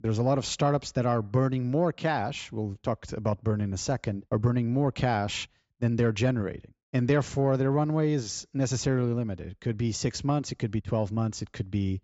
There's a lot of startups that are burning more cash, we'll talk about burn in a second, are burning more cash than they're generating. And therefore, their runway is necessarily limited. It could be six months, it could be 12 months, it could be